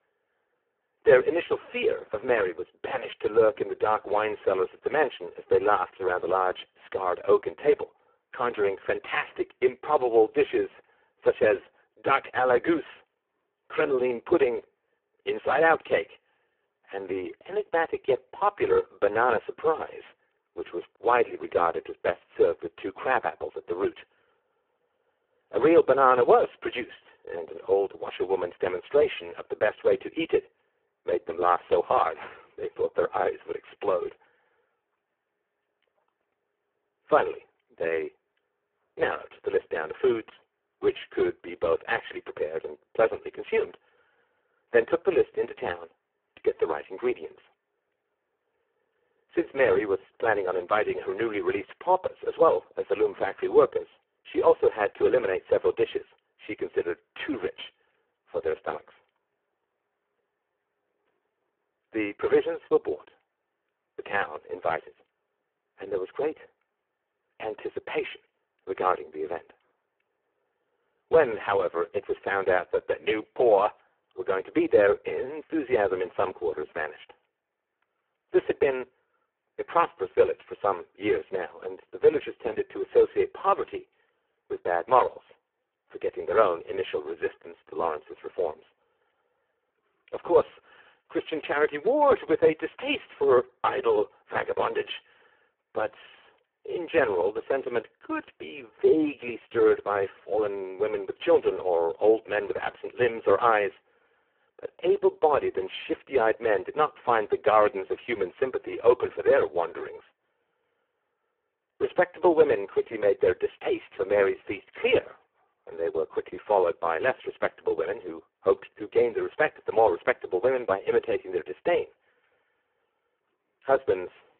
Their initial fear of Mary was banished to lurk in the dark wine cellars of the mansion as they laughed around the large, scarred oaken table, conjuring fantastic, improbable dishes such as duck a la goose. Crenoline pudding, inside out cake, and the enigmatic yet popular banana surprise, which was widely regarded as best served with two crab apples at the root. A real banana was produced, and an old washerwoman's demonstration of the best way to eat it made them laugh so hard they thought their eyes would explode. Finally, they narrowed the list down to foods. Which could be both actually prepared and pleasantly consumed, then took the list into town to get the right ingredients. Since Mary was planning on inviting her newly released paupers as well as the loom factory workers, she also had to eliminate several dishes she considered too rich for their stomachs. The provisions were bought, the town invited, and there was great anticipation regarding the event. When, however, it was found out that the new poor were going to be there, enthusiasm in some quarters vanished. This had been a prosperous village for some years now, and the villagers tended to associate poverty with bad morals, forgetting their own initial resistance to Lawrence's reforms. Of course, Christian Charity warred with a distaste for her idle vagabondage, but. In general, the sentiment could be vaguely stirred by fallen women with children or old men with absent limbs or eyes, but able bodied and shifty eyed men did not find the gardens of human sympathy open for their wanderings. Respectable women quickly made their distaste for Mary's feast clear, and they were quickly followed by less respectable women who hoped to gain the respect of the more respectable women by imitating their disdain. Husbands